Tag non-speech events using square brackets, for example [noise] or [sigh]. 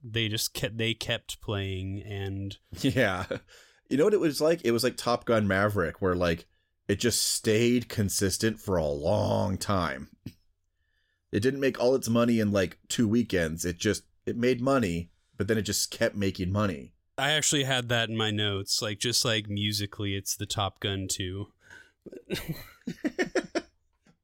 they just kept, they kept playing and yeah. You know what it was like? It was like Top Gun Maverick where like it just stayed consistent for a long time. It didn't make all its money in like two weekends. It just, it made money, but then it just kept making money. I actually had that in my notes. Like, just like musically, it's the Top Gun too. [laughs]